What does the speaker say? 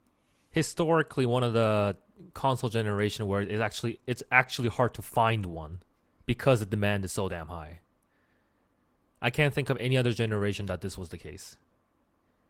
historically one of the console generation where it's actually it's actually hard to find one because the demand is so damn high I can't think of any other generation that this was the case.